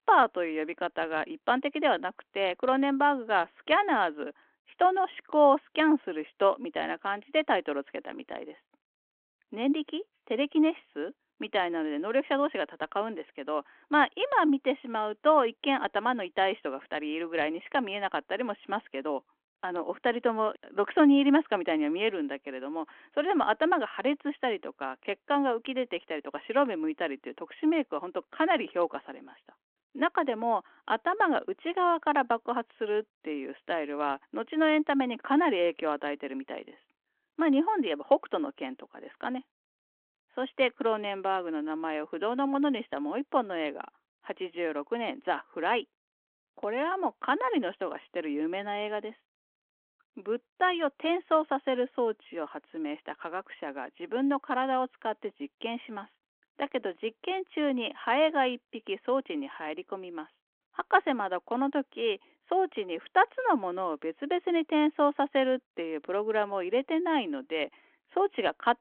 パーという呼び方が一般的ではなくて、クロネンバーグがスキャナーズ、人の思考をスキャンする人みたいな感じでタイトルをつけたみたいです。念力テレキネシスみたいなので能力者同士が戦うんですけどまあ今見てしまうと一見頭の痛い人が2人いるぐらいにしか見えなかったりもしますけどあのお二人とも「6層に入りますか?」みたいには見えるんだけれどもそれでも頭が破裂したりとか血管が浮き出てきたりとか白目向いたりっていう特殊メイクは本当かなり評価されました中でも頭が内側から爆発するっていうスタイルは後のエンタメにかなり影響を与えているみたいですまあ日本で言えば北斗の拳とかですかねそしてクローネンバーグの名前を不動のものにしたもう一本の映画86年ザフライこれはもうかなりの人が知ってる有名な映画です物体を転送させる装置を発明した科学者が自分の体を使って実験しますだけど実験中にハエが1匹装置に入り込みます博士まだこの時装置に2つのものを別々に転送させるっていうプログラムを入れてないので装置が勝